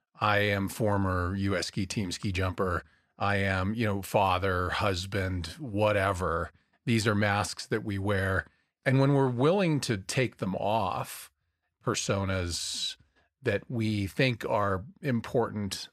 I am former US ski team ski jumper. I am, you know, father, husband, whatever. These are masks that we wear. And when we're willing to take them off, personas that we think are important